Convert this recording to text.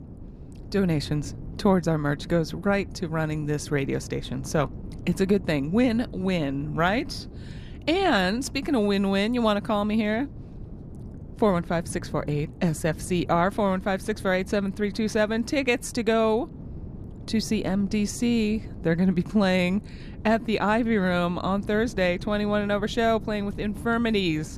donations towards our merch goes right to running this radio station so it's a good thing win win right and speaking of win-win, you want to call me here? 415-648-SFCR. 415-648-7327. Tickets to go to see MDC. They're going to be playing at the Ivy Room on Thursday. 21 and over show. Playing with infirmities